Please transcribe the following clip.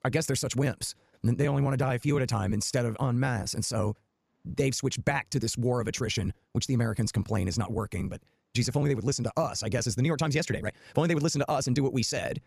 i guess they're such wimps and they only want to die a few at a time instead of en masse and so they've switched back to this war of attrition which the americans complain is not working but geez if only they would listen to us i guess as the new york times yesterday right if only they would listen to us and do what we said